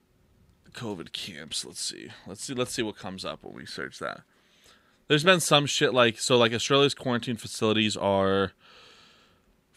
COVID camps, let's see. Let's see, let's see what comes up when we search that. There's been some shit, like, so, like, Australia's quarantine facilities are.